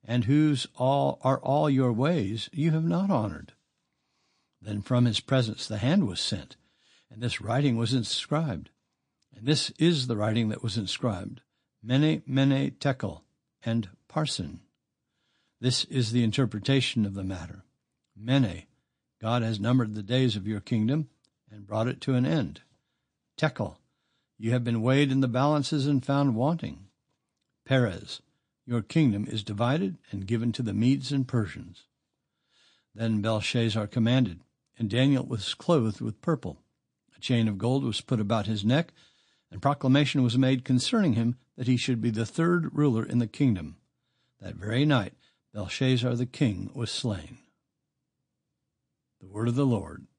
and whose all are all your ways you have not honored. Then from his presence the hand was sent, and this writing was inscribed. And this is the writing that was inscribed, Mene, Mene, Tekel, and Parson. This is the interpretation of the matter. Mene, God has numbered the days of your kingdom and brought it to an end. Tekel, you have been weighed in the balances and found wanting. Perez, your kingdom is divided and given to the Medes and Persians. Then Belshazzar commanded, and Daniel was clothed with purple. A chain of gold was put about his neck, and proclamation was made concerning him that he should be the third ruler in the kingdom. That very night Belshazzar the king was slain. The word of the Lord.